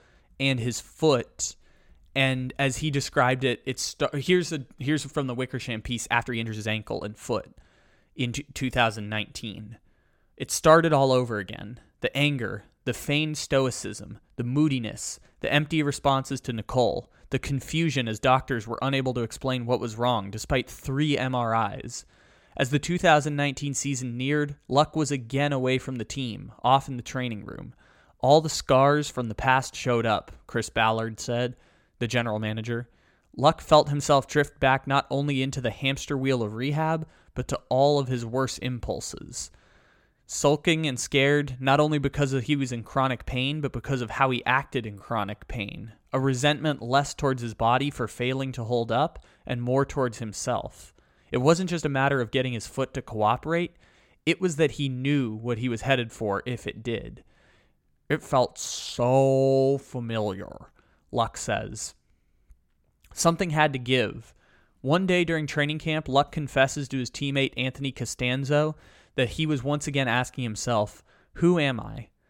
and his foot. And as he described it, it's star- here's a, here's from the Wickersham piece after he injures his ankle and foot in 2019. It started all over again. the anger, the feigned stoicism, the moodiness, the empty responses to Nicole, the confusion as doctors were unable to explain what was wrong, despite three MRIs as the 2019 season neared luck was again away from the team off in the training room all the scars from the past showed up chris ballard said the general manager. luck felt himself drift back not only into the hamster wheel of rehab but to all of his worst impulses sulking and scared not only because of he was in chronic pain but because of how he acted in chronic pain a resentment less towards his body for failing to hold up and more towards himself. It wasn't just a matter of getting his foot to cooperate. It was that he knew what he was headed for, if it did. It felt so familiar, Luck says. Something had to give. One day during training camp, Luck confesses to his teammate, Anthony Costanzo, that he was once again asking himself, Who am I?